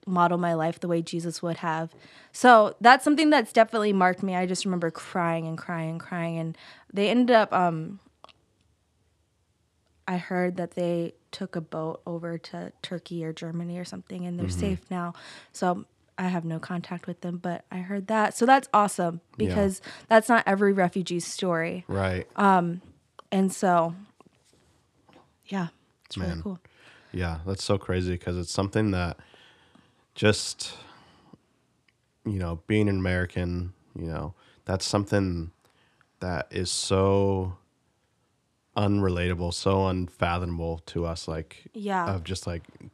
model my life the way Jesus would have. So that's something that's definitely marked me. I just remember crying and crying and crying, and they ended up, um, I heard that they took a boat over to Turkey or Germany or something and they're mm-hmm. safe now. So I have no contact with them, but I heard that. So that's awesome because yeah. that's not every refugee's story. Right. Um and so yeah, it's Man. really cool. Yeah. That's so crazy because it's something that just you know, being an American, you know, that's something that is so unrelatable, so unfathomable to us, like yeah of just like